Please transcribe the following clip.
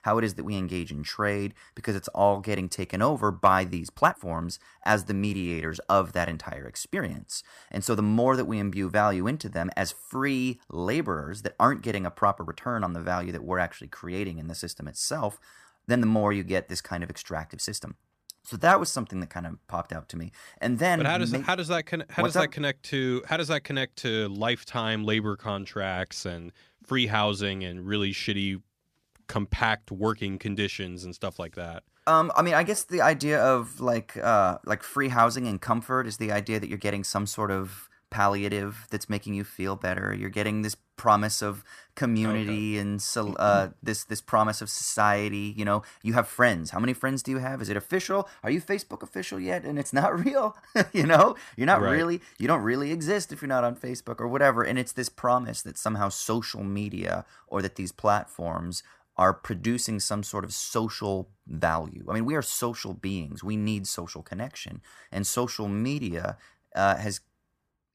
how it is that we engage in trade, because it's all getting taken. And over by these platforms as the mediators of that entire experience. And so the more that we imbue value into them as free laborers that aren't getting a proper return on the value that we're actually creating in the system itself, then the more you get this kind of extractive system. So that was something that kind of popped out to me. And then but how, does, ma- how does that con- how What's does that up? connect to how does that connect to lifetime labor contracts and free housing and really shitty compact working conditions and stuff like that? Um, I mean, I guess the idea of like uh, like free housing and comfort is the idea that you're getting some sort of palliative that's making you feel better. You're getting this promise of community okay. and so, uh, this, this promise of society. You know, you have friends. How many friends do you have? Is it official? Are you Facebook official yet? And it's not real. you know, you're not right. really, you don't really exist if you're not on Facebook or whatever. And it's this promise that somehow social media or that these platforms. Are producing some sort of social value. I mean, we are social beings. We need social connection, and social media uh, has